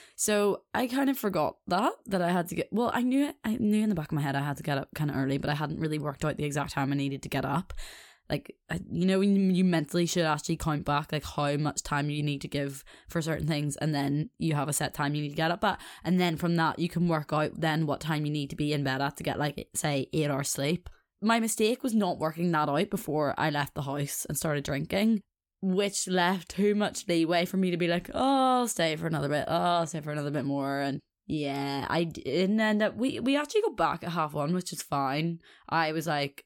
So I kind of forgot that, that I had to get, well, I knew it. I knew in the back of my head I had to get up kind of early, but I hadn't really worked out the exact time I needed to get up. Like, you know, you mentally should actually count back, like, how much time you need to give for certain things. And then you have a set time you need to get up at. And then from that, you can work out then what time you need to be in bed at to get, like, say, eight hours sleep. My mistake was not working that out before I left the house and started drinking, which left too much leeway for me to be like, oh, I'll stay for another bit. Oh, I'll stay for another bit more. And yeah, I didn't end up... We, we actually go back at half one, which is fine. I was like,